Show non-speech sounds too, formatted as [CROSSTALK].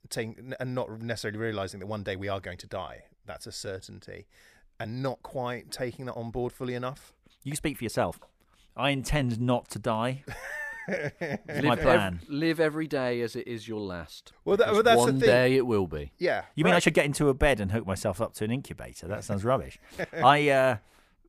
taking and not necessarily realizing that one day we are going to die—that's a certainty—and not quite taking that on board fully enough. You speak for yourself. I intend not to die. Live, my plan. Ev- live every day as it is your last. Well, that, well that's one the thing. day it will be. Yeah. You mean right. I should get into a bed and hook myself up to an incubator? That sounds rubbish. [LAUGHS] I, uh,